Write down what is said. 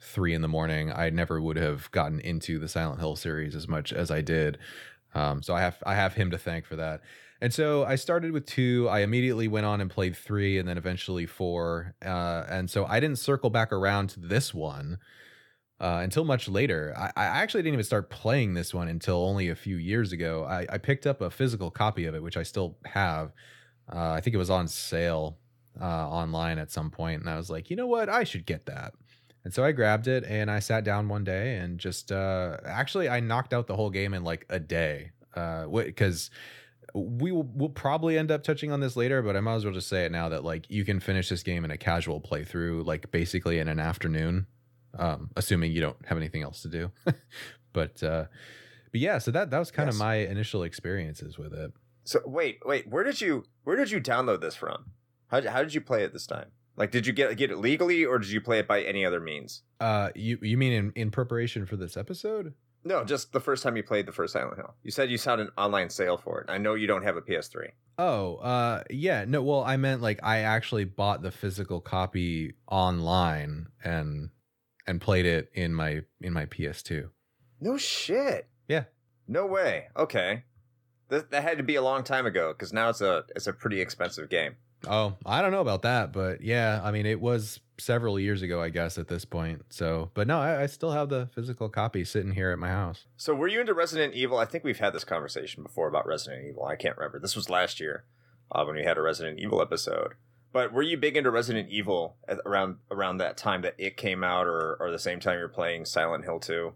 Three in the morning. I never would have gotten into the Silent Hill series as much as I did. Um, so I have I have him to thank for that. And so I started with two. I immediately went on and played three, and then eventually four. Uh, and so I didn't circle back around to this one uh, until much later. I, I actually didn't even start playing this one until only a few years ago. I, I picked up a physical copy of it, which I still have. Uh, I think it was on sale uh, online at some point, and I was like, you know what, I should get that. And so I grabbed it, and I sat down one day, and just uh, actually I knocked out the whole game in like a day. Because uh, we will we'll probably end up touching on this later, but I might as well just say it now that like you can finish this game in a casual playthrough, like basically in an afternoon, um, assuming you don't have anything else to do. but uh, but yeah, so that that was kind yes. of my initial experiences with it. So wait, wait, where did you where did you download this from? how, how did you play it this time? Like did you get get it legally or did you play it by any other means? Uh you you mean in, in preparation for this episode? No, just the first time you played the first Silent Hill. You said you saw an online sale for it. I know you don't have a PS3. Oh, uh yeah. No, well I meant like I actually bought the physical copy online and and played it in my in my PS2. No shit. Yeah. No way. Okay. That, that had to be a long time ago, because now it's a it's a pretty expensive game oh i don't know about that but yeah i mean it was several years ago i guess at this point so but no I, I still have the physical copy sitting here at my house so were you into resident evil i think we've had this conversation before about resident evil i can't remember this was last year uh, when we had a resident evil episode but were you big into resident evil at around around that time that it came out or or the same time you're playing silent hill 2